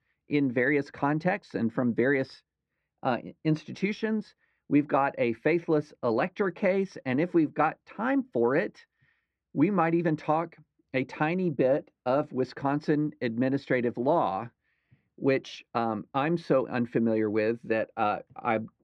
in various contexts and from various uh, institutions. We've got a faithless elector case. And if we've got time for it, we might even talk a tiny bit of Wisconsin administrative law, which um, I'm so unfamiliar with that uh, I,